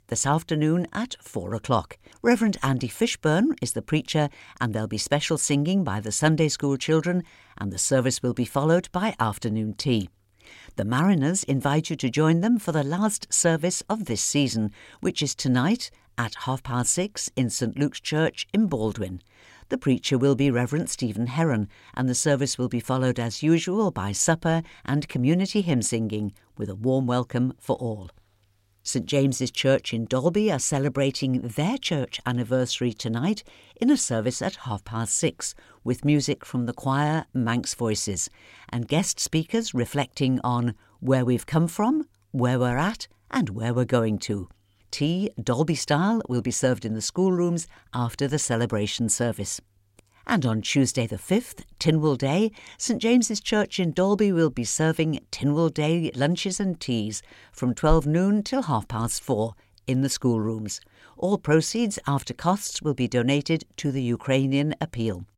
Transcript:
this afternoon at four o'clock. Reverend Andy Fishburne is the preacher and there'll be special singing by the Sunday School children and the service will be followed by afternoon tea. The Mariners invite you to join them for the last service of this season, which is tonight at half past six in St Luke's Church in Baldwin. The preacher will be Reverend Stephen Heron, and the service will be followed as usual by supper and community hymn singing, with a warm welcome for all st james's church in dolby are celebrating their church anniversary tonight in a service at half past six with music from the choir manx voices and guest speakers reflecting on where we've come from where we're at and where we're going to tea dolby style will be served in the schoolrooms after the celebration service and on Tuesday the 5th, Tinwald Day, St James's Church in Dolby will be serving Tinwald Day lunches and teas from 12 noon till half past four in the schoolrooms. All proceeds after costs will be donated to the Ukrainian Appeal.